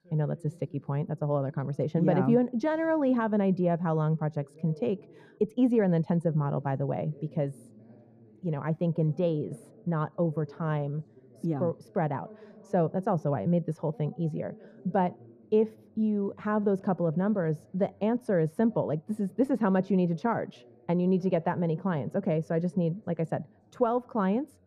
I know that's a sticky point. That's a whole other conversation. Yeah. But if you generally have an idea of how long projects can take, it's easier in the intensive model by the way because you know, I think in days, not over time sp- yeah. spread out. So that's also why I made this whole thing easier. But if you have those couple of numbers, the answer is simple. Like this is this is how much you need to charge and you need to get that many clients. Okay. So I just need, like I said, 12 clients